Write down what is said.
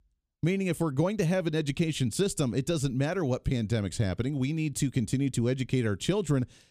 Meaning, if we're going to have an education system, it doesn't matter what pandemic's happening. We need to continue to educate our children.